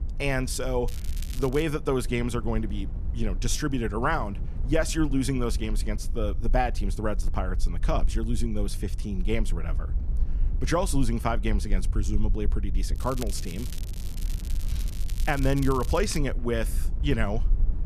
And so the way that those games are going to be, you know, distributed around, yes, you're losing those games against the the bad teams, the Reds, the Pirates, and the Cubs. You're losing those 15 games or whatever. But you're also losing five games against presumably a pretty decent Cardinals team. And then you're replacing it with, you know,